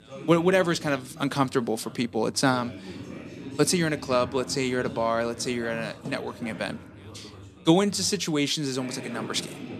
whatever is kind of uncomfortable for people. It's um let's say you're in a club, let's say you're at a bar, let's say you're at a networking event. Go into situations is almost like a numbers game,